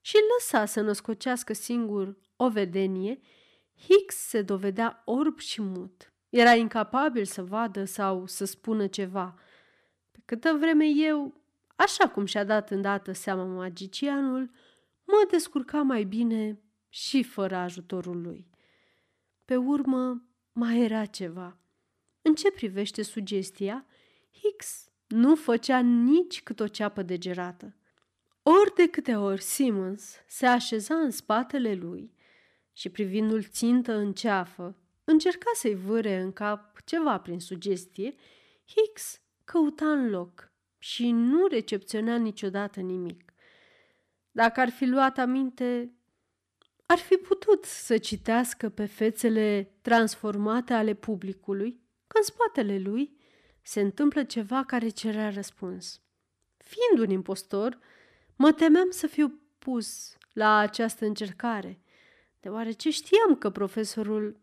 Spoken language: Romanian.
și lăsa să născocească singur o vedenie, Hicks se dovedea orb și mut. Era incapabil să vadă sau să spună ceva. Pe câtă vreme eu, așa cum și-a dat îndată seama magicianul, mă descurca mai bine și fără ajutorul lui. Pe urmă, mai era ceva. În ce privește sugestia, Hicks nu făcea nici cât o ceapă de gerată. Ori de câte ori Simmons se așeza în spatele lui, și privindul țintă în ceafă, încerca să-i vâre în cap ceva prin sugestie, Hicks căuta în loc și nu recepționa niciodată nimic. Dacă ar fi luat aminte, ar fi putut să citească pe fețele transformate ale publicului, că în spatele lui se întâmplă ceva care cerea răspuns. Fiind un impostor, mă temeam să fiu pus la această încercare deoarece știam că profesorul